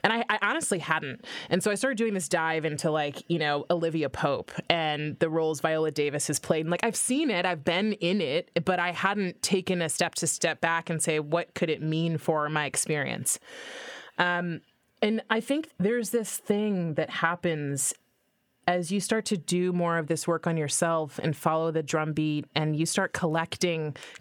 and I, I honestly hadn't and so i started doing this dive into like you know olivia pope and the roles viola davis has played and like i've seen it i've been in it but i hadn't taken a step to step back and say what could it mean for my experience um and i think there's this thing that happens as you start to do more of this work on yourself and follow the drumbeat, and you start collecting